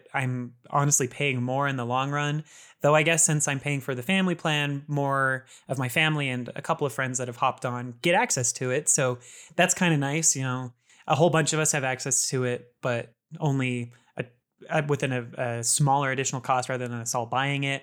I'm honestly paying more in the long run. Though, I guess since I'm paying for the family plan, more of my family and a couple of friends that have hopped on get access to it. So, that's kind of nice. You know, a whole bunch of us have access to it, but only within a, a smaller additional cost rather than us all buying it